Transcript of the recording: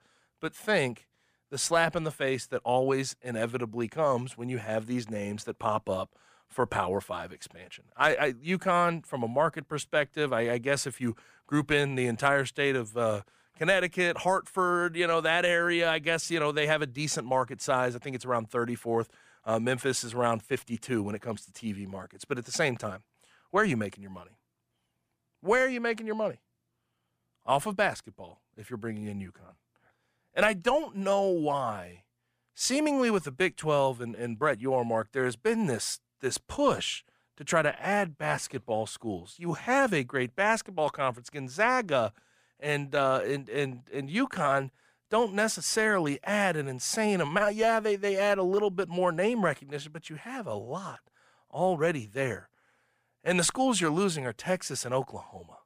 but think the slap in the face that always inevitably comes when you have these names that pop up for Power Five expansion. I, I UConn from a market perspective, I, I guess if you group in the entire state of uh, Connecticut, Hartford, you know that area, I guess you know they have a decent market size. I think it's around thirty fourth. Uh, Memphis is around fifty two when it comes to TV markets, but at the same time. Where are you making your money? Where are you making your money? Off of basketball, if you're bringing in Yukon. And I don't know why, seemingly with the Big 12 and, and Brett Yormark, there has been this, this push to try to add basketball schools. You have a great basketball conference. Gonzaga and Yukon uh, and, and, and don't necessarily add an insane amount. Yeah, they, they add a little bit more name recognition, but you have a lot already there. And the schools you're losing are Texas and Oklahoma.